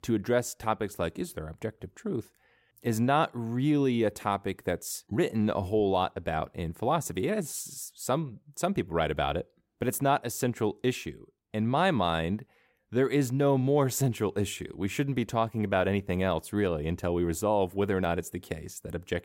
to address topics like is there objective truth is not really a topic that's written a whole lot about in philosophy as some, some people write about it but it's not a central issue. in my mind, there is no more central issue. we shouldn't be talking about anything else, really, until we resolve whether or not it's the case that